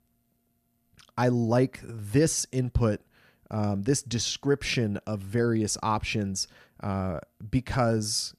i like this input um, this description of various options uh, because